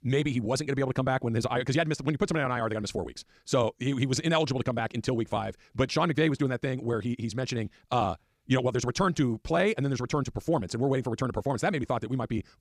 maybe he wasn't going to be able to come back when his I because you had to miss when you put someone on IR they got to miss four weeks so he he was ineligible to come back until week five but Sean McVay was doing that thing where he he's mentioning. uh you know, well, there's a return to play, and then there's a return to performance, and we're waiting for a return to performance. That made me thought that we might be